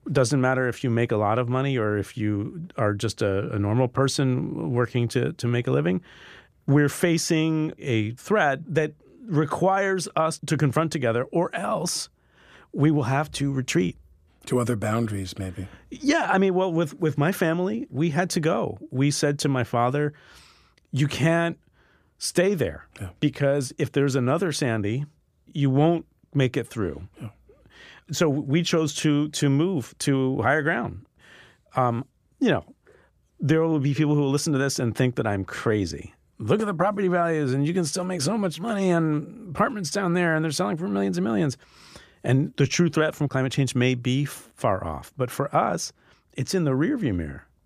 doesn't matter if you make a lot of money or if you are just a, a normal person working to, to make a living. We're facing a threat that requires us to confront together, or else we will have to retreat to other boundaries. Maybe. Yeah, I mean, well, with with my family, we had to go. We said to my father, "You can't stay there yeah. because if there's another Sandy, you won't make it through." Yeah. So, we chose to, to move to higher ground. Um, you know, there will be people who will listen to this and think that I'm crazy. Look at the property values, and you can still make so much money and apartments down there, and they're selling for millions and millions. And the true threat from climate change may be far off. But for us, it's in the rearview mirror,